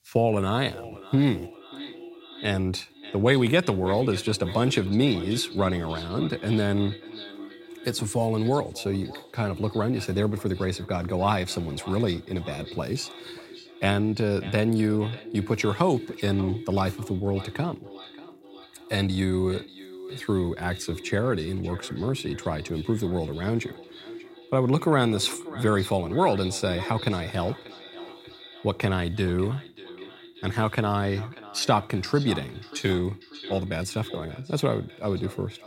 fallen I am. Hmm. And the way we get the world is just a bunch of me's running around, and then it's a fallen world. So you kind of look around and you say, there, but for the grace of God, go I if someone's really in a bad place. And uh, then you you put your hope in the life of the world to come, and you, through acts of charity and works of mercy, try to improve the world around you. But I would look around this f- very fallen world and say, "How can I help? What can I do? And how can I stop contributing to all the bad stuff going on?" That's what I would I would do first.